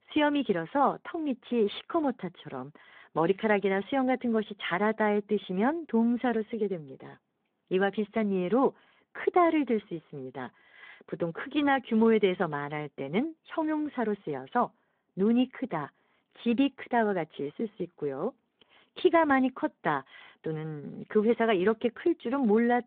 수염이 길어서 턱 밑이 시커멓다처럼 머리카락이나 수염 같은 것이 자라다의 뜻이면 동사로 쓰게 됩니다. 이와 비슷한 이해로 크다를 들수 있습니다. 보통 크기나 규모에 대해서 말할 때는 형용사로 쓰여서 눈이 크다, 집이 크다와 같이 쓸수 있고요. 키가 많이 컸다 또는 그 회사가 이렇게 클 줄은